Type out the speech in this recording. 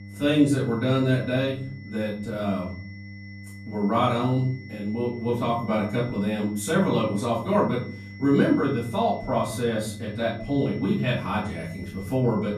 things that were done that day that uh, were right on and we'll, we'll talk about a couple of them several of it was off guard but remember the thought process at that point we'd had hijackings before but